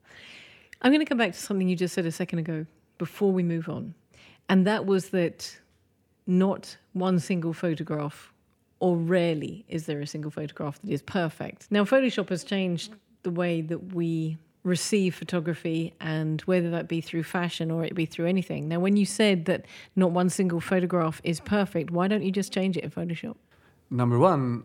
I'm going to come back to something you just said a second ago before we move on. And that was that not one single photograph, or rarely, is there a single photograph that is perfect. Now, Photoshop has changed the way that we. Receive photography, and whether that be through fashion or it be through anything. Now, when you said that not one single photograph is perfect, why don't you just change it in Photoshop? Number one,